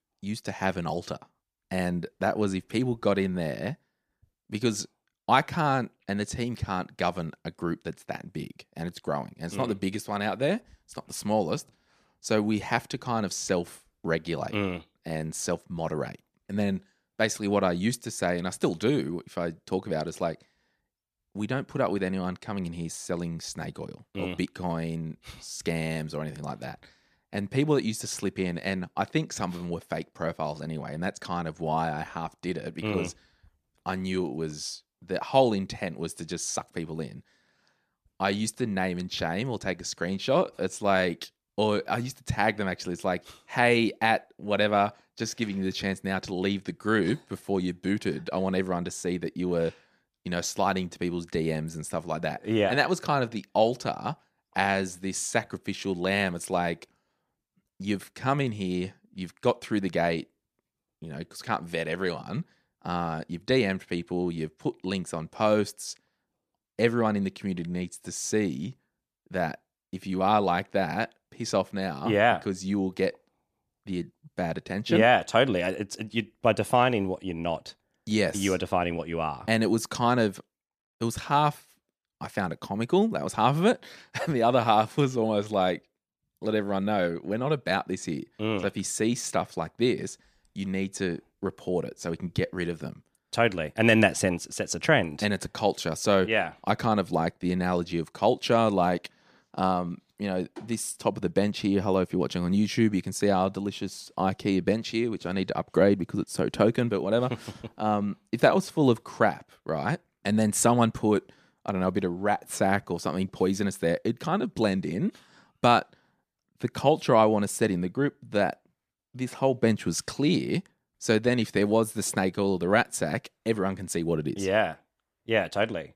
Used to have an altar. And that was if people got in there, because I can't, and the team can't govern a group that's that big and it's growing. And it's mm. not the biggest one out there, it's not the smallest. So we have to kind of self regulate mm. and self moderate. And then basically, what I used to say, and I still do, if I talk about it, is like, we don't put up with anyone coming in here selling snake oil mm. or Bitcoin scams or anything like that. And people that used to slip in, and I think some of them were fake profiles anyway, and that's kind of why I half did it because mm. I knew it was the whole intent was to just suck people in. I used to name and shame, or take a screenshot. It's like, or I used to tag them actually. It's like, hey, at whatever, just giving you the chance now to leave the group before you're booted. I want everyone to see that you were, you know, sliding to people's DMs and stuff like that. Yeah, and that was kind of the altar as this sacrificial lamb. It's like. You've come in here. You've got through the gate, you know, because can't vet everyone. Uh, you've DM'd people. You've put links on posts. Everyone in the community needs to see that if you are like that, piss off now, yeah, because you will get the bad attention. Yeah, totally. It's it, you, by defining what you're not. Yes, you are defining what you are. And it was kind of, it was half. I found it comical. That was half of it, and the other half was almost like let everyone know we're not about this here mm. so if you see stuff like this you need to report it so we can get rid of them totally and then that sense sets a trend and it's a culture so yeah. i kind of like the analogy of culture like um, you know this top of the bench here hello if you're watching on youtube you can see our delicious ikea bench here which i need to upgrade because it's so token but whatever um, if that was full of crap right and then someone put i don't know a bit of rat sack or something poisonous there it would kind of blend in but the culture i want to set in the group that this whole bench was clear so then if there was the snake oil or the rat sack everyone can see what it is yeah yeah totally